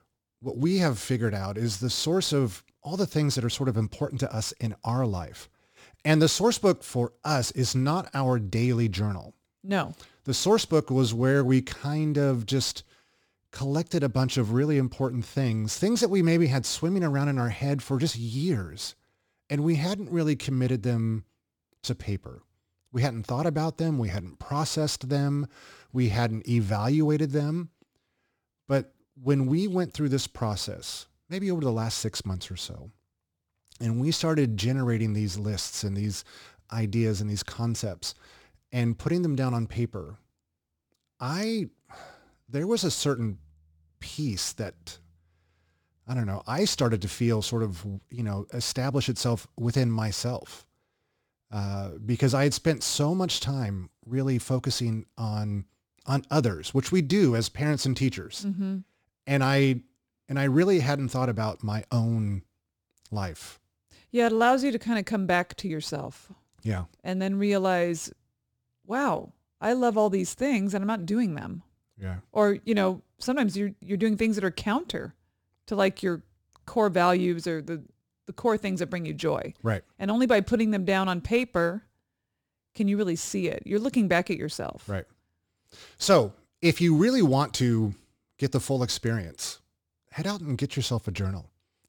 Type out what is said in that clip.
what we have figured out is the source of all the things that are sort of important to us in our life. And the source book for us is not our daily journal. No. The source book was where we kind of just collected a bunch of really important things, things that we maybe had swimming around in our head for just years. And we hadn't really committed them to paper. We hadn't thought about them. We hadn't processed them. We hadn't evaluated them. But when we went through this process, maybe over the last six months or so, and we started generating these lists and these ideas and these concepts and putting them down on paper. I, there was a certain piece that, I don't know, I started to feel sort of, you know, establish itself within myself. Uh, because I had spent so much time really focusing on, on others, which we do as parents and teachers. Mm-hmm. And I, and I really hadn't thought about my own life. Yeah, it allows you to kind of come back to yourself. Yeah. And then realize, wow, I love all these things and I'm not doing them. Yeah. Or, you know, sometimes you're you're doing things that are counter to like your core values or the, the core things that bring you joy. Right. And only by putting them down on paper can you really see it. You're looking back at yourself. Right. So if you really want to get the full experience, head out and get yourself a journal.